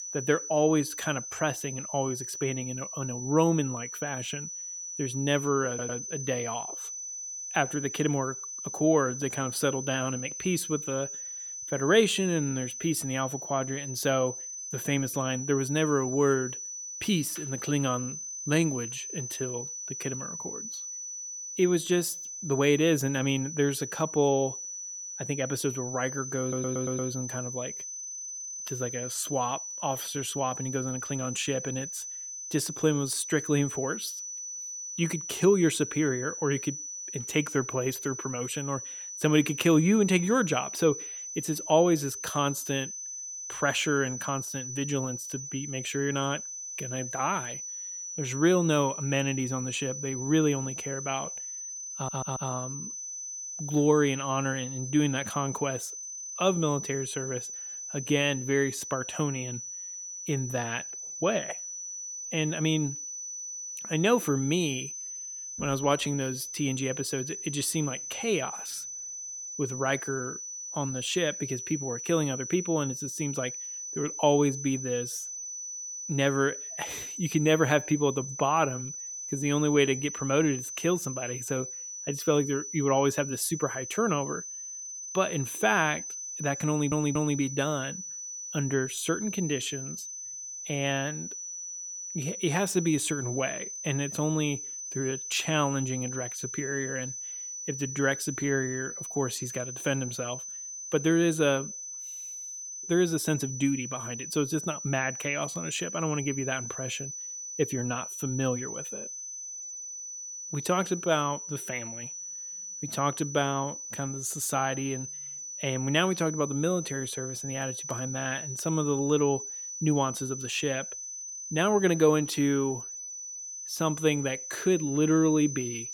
that they're always kind of pressing and always expanding in a, a Roman like fashion. There's never a, a day off. After the Kittimore Accords, they kind of settle down and make peace with the Federation, and there's peace in the Alpha Quadrant. And so the famous line there was never a word. Piece in the Klingon language until the Kettmer records. It was just the way it is, and I mean, there's a couple. I think episodes where Riker goes and kind of like does like a swap, officer swap, and he goes on a Klingon ship, and its discipline was strictly enforced. You could kill your superior, or you could and take their place through promotion, or somebody could kill you and take your job. So it's always this constant pressure and constant vigilance to be make sure you're not. Gonna die. There's real no amenities on the ship. They really only care about um, glory and honor and, and doing that conquest of military service. Again, very Spartanian in that way. And I mean, I know for me, when I was watching those TNG episodes, it, it just seemed like chaos with Riker on the ship because people were killing other people, and it just seems like there would always be this never you can never have people at the bottom because the only way to get promoted is kill somebody so i just felt like there, you would always have this super high turnover but in fact that can only be done under certain conditions and it has to be a certain way and it's only through a challenging a direct superior and if the direct superior of course he's got to defend himself but there is a there is a sense of duty behind it so it's just not mad chaos on a ship i don't want to give you that impression if you're not familiar with it we talked about the family we talked about kind of the society and and now we talked about the military service and the attitude behind that and some of the little nuances of the ship now we're going to go into something that could literally be